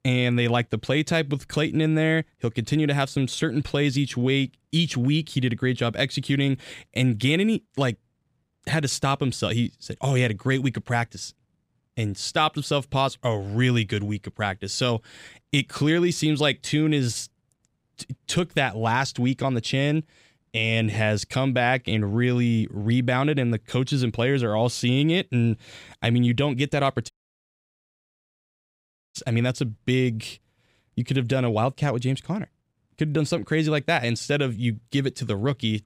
And they like the play type with Clayton in there. He'll continue to have some certain plays each week. Each week, he did a great job executing. And Gannon, he like had to stop himself. He said, "Oh, he had a great week of practice." and stopped himself paused, a really good week of practice. So it clearly seems like Tune is t- took that last week on the chin and has come back and really rebounded and the coaches and players are all seeing it and I mean you don't get that opportunity I mean that's a big you could have done a wildcat with James Conner. Could have done something crazy like that instead of you give it to the rookie